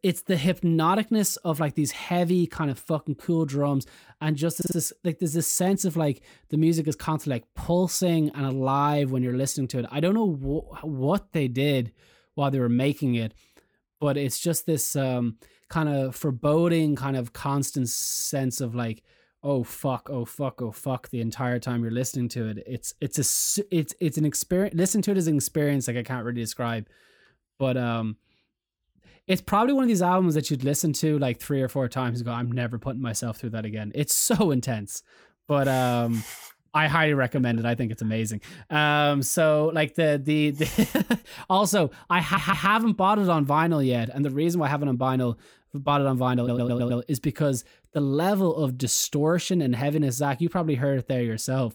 it's the hypnoticness of like these heavy kind of fucking cool drums and just this like there's this sense of like the music is constantly like pulsing and alive when you're listening to it. I don't know wh- what they did while they were making it but it's just this um, kind of foreboding kind of constant sense of like oh fuck oh fuck oh fuck the entire time you're listening to it it's it's a it's it's an experience listen to it as an experience like i can't really describe but um it's probably one of these albums that you'd listen to like three or four times ago i'm never putting myself through that again it's so intense but um I highly recommend it. I think it's amazing. Um, so, like, the, the, the also, I haven't bought it on vinyl yet. And the reason why I haven't on vinyl, bought it on vinyl is because the level of distortion and heaviness, Zach, you probably heard it there yourself,